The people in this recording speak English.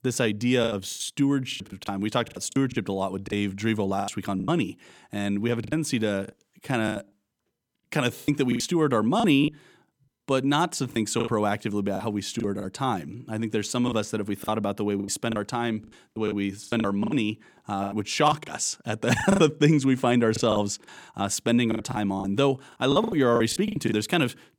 this idea of stewardship of time. We talked about stewardship a lot with Dave Drivo last week on money, and we have a tendency to kind of, kind of think that we steward our money, but not to think so proactively about how we steward our time. I think there's some of us that, if we thought about the way we spend our time, the way we spend our money. Uh, it would shock us at the, at the things we find ourselves uh, spending our time on though I love what you're already speaking to there's kind of